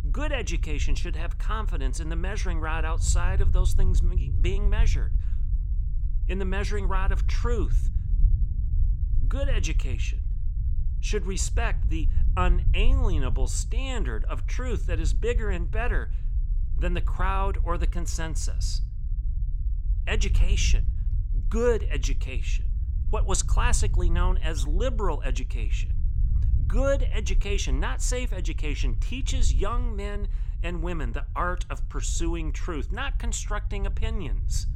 Good education should have confidence in the measuring rod outside of those things being measured, in the measuring rod of truth. Good education should respect the unalienable standard of truth that is bigger and better than the crowd or the consensus. Education, good education, what was classically known as liberal education. Good education, not safe education, teaches young men and women the art of pursuing truth, not constructing opinions.